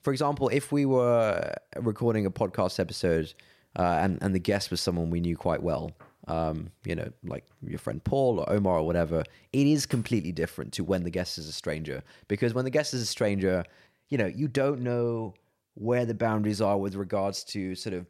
for example if we were recording a podcast episode uh and and the guest was someone we knew quite well um you know like your friend paul or omar or whatever it is completely different to when the guest is a stranger because when the guest is a stranger you know you don't know where the boundaries are with regards to sort of